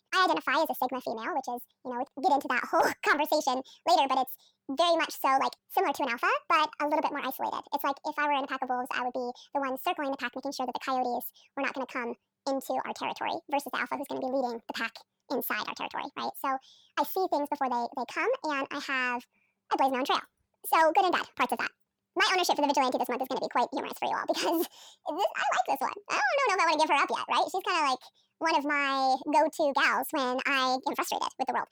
I identify as a Sigma female, which is, you know, we can get into that whole conversation later, but it's very much so like similar to an alpha but a little bit more isolated. It's like if I were in a pack of wolves, I would be the one circling the pack making sure that the coyotes were not going to come into our territory versus the alpha who's going to be leading the pack inside our territory, right? So I see things before they they come and I have I blaze my own trail. So good and bad parts of that. My ownership for the vigilante this month is going to be quite humorous for you all because this I like this one. I don't, I don't know if I want to give her up yet, right? She's kind of like one of my go-to gals when I am frustrated with the world.